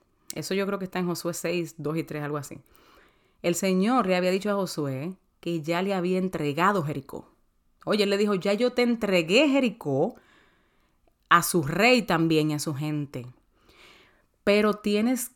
Eso yo creo que está en Josué 6, 2 y 3, algo así. El Señor le había dicho a Josué que ya le había entregado Jericó. Oye, él le dijo: Ya yo te entregué Jericó a su rey también y a su gente. Pero tienes